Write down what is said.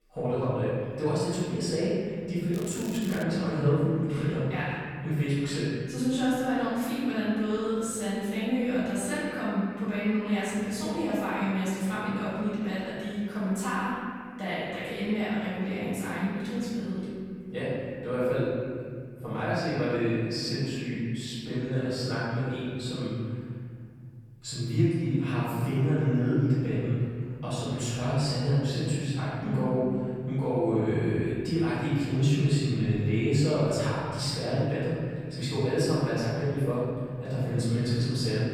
hvor det holder ikke. Det var også det, Tobias sagde. De finder tusind gange så mange hadfulde ytringer ja. end Facebook selv. Så synes jeg også, det var enormt fint, hvordan både Sanne Faneø og dig selv kom på banen med nogle af jeres sådan, personlige erfaringer med at stå frem i en offentlig debat, og de kommentarer, der, der kan ende med at regulere ens egen ytringsfrihed Ja, det var i hvert fald for mig at se, var det sindssygt spændende at snakke med en, som, som virkelig har fingrene ned i debatten, og som tør. Sanne er jo sindssygt sej. Hun mm. går, hun går øh, direkte i clinch med sine læsere og tager de svære debatter. Så vi skal jo alle sammen være taknemmelige for, at der findes mennesker som sande